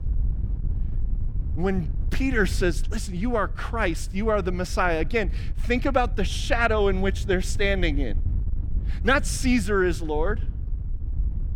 When Peter says listen you are Christ you are the Messiah again think about the shadow in which they're standing in. Not Caesar is lord.